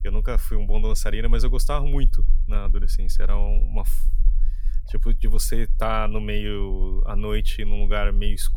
Eu nunca fui um bom dançarino, mas eu gostava muito na adolescência. Era uma, uma tipo de você estar tá no meio à noite, num lugar meio